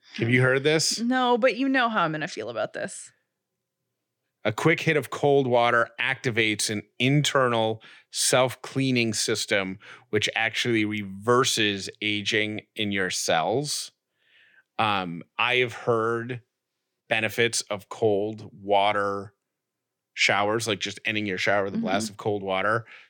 Have you heard of this? No, but you know how I'm gonna feel about this. A quick hit of cold water activates an internal self cleaning system, which actually reverses aging in your cells. Um, I have heard benefits of cold water showers, like just ending your shower with a mm-hmm. blast of cold water